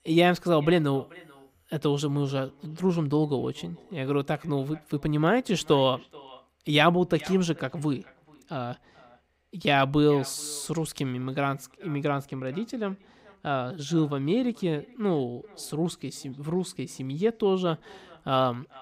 И я им сказал, блин, ну. Это уже мы уже дружим долго очень. Я говорю: так ну вы, вы понимаете, что я был таким же, как вы. Я был с русским иммигрантск, иммигрантским родителем, жил в Америке, ну, с русской, в русской семье тоже,